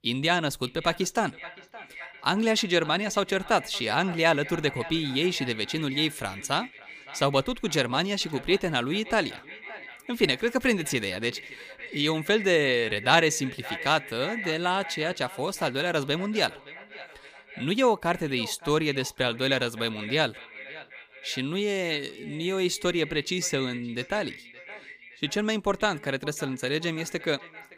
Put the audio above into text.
India a născut pe Pakistan. Anglia și Germania s-au certat și Anglia, alături de copiii ei și de vecinul ei, Franța, s-au bătut cu Germania și cu prietena lui, Italia. În fine, cred că prindeți ideea. Deci, e un fel de redare simplificată de la ceea ce a fost al doilea război mondial. Nu e o carte de istorie despre al doilea război mondial. Și nu e, nu e o istorie precisă în detalii. Și cel mai important, care trebuie să-l înțelegem, este că